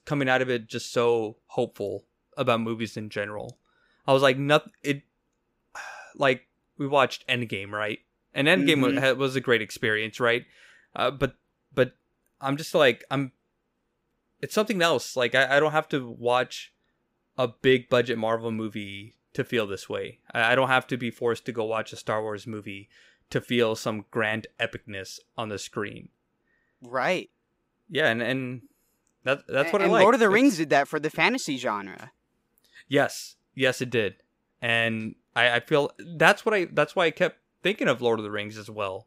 coming out of it just so hopeful. About movies in general. I was like, nothing. It, like, we watched Endgame, right? And Endgame mm-hmm. was, was a great experience, right? uh But, but I'm just like, I'm, it's something else. Like, I, I don't have to watch a big budget Marvel movie to feel this way. I, I don't have to be forced to go watch a Star Wars movie to feel some grand epicness on the screen. Right. Yeah. And, and that, that's what and I like. Lord of the it's, Rings did that for the fantasy genre. Yes, yes, it did, and I, I feel that's what I—that's why I kept thinking of Lord of the Rings as well.